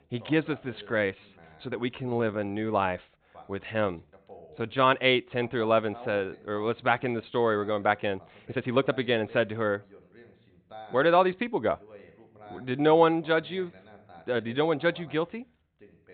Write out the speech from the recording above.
he gives us this grace so that we can live a new life with him so john 8 10 through 11 said or let's back in the story we're going back in he says he looked up again and said to her where did all these people go did no one judge you did no one judge you guilty